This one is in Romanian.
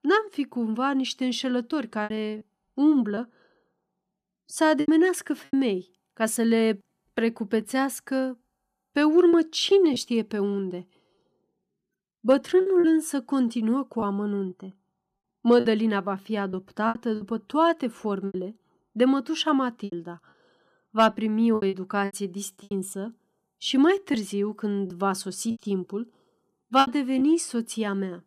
n-am fi cumva niște înșelători care umblă să ademenească femei ca să le precupețească pe urmă cine știe pe unde. Bătrânul însă continuă cu amănunte. Mădălina va fi adoptată după toate formele de mătușa Matilda. Va primi o educație distinsă și mai târziu, când va sosi timpul, va deveni soția mea